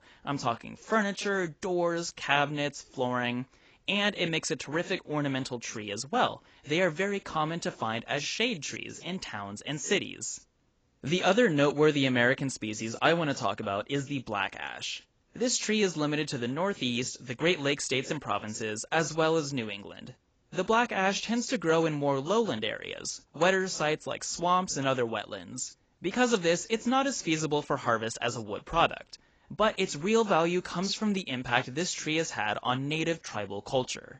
I'm talking furniture, doors, cabinets, flooring. And it makes a terrific ornamental tree as well. They are very common to find as shade trees in towns and cities. The other noteworthy American species I want to talk about is the black ash. This tree is limited to the Northeast, the Great Lakes states and provinces, as well as New England. The black ash tends to grow in more lowland areas, wetter sites like swamps and other wetlands. Because of this, it's not as feasible for harvest as a wood product. But its real value comes from the impact this tree has had on native tribal culture.